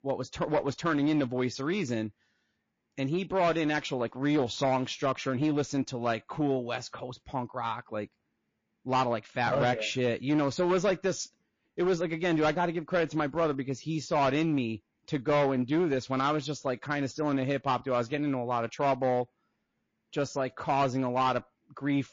what was, tur- what was turning into Voice of Reason. And he brought in actual, like, real song structure. And he listened to like cool West Coast punk rock, like a lot of like Fat Wreck oh, yeah. shit, you know? So it was like this, it was like, again, dude, I got to give credit to my brother because he saw it in me. To go and do this when I was just like kind of still in a hip hop dude, I was getting into a lot of trouble, just like causing a lot of grief